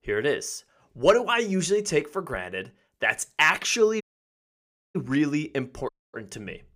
Here it is What do I usually take for granted that's actually really important to me?